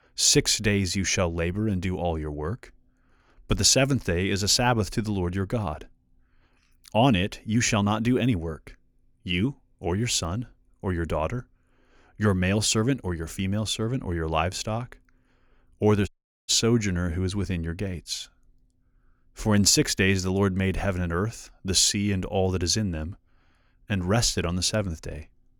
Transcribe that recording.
Six days you shall labor, and do all your work; but the seventh day is a Sabbath to the Lord your God. On it you shall not do any work, you, or your son, or your daughter, your male servant, or your female servant, or your livestock, or the sojourner who is within your gates. For in six days the Lord made heaven and earth, the sea and all that is in them, and rested on the seventh day;